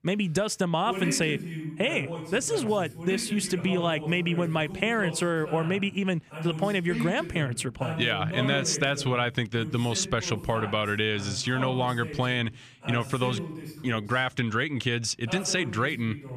maybe dust them off and say hey this is what this used to be like maybe when my parents or, or maybe even to the point of your grandparents were playing yeah and that's, that's what i think the, the most special part about it is is you're no longer playing you know for those you know grafton drayton kids it didn't say drayton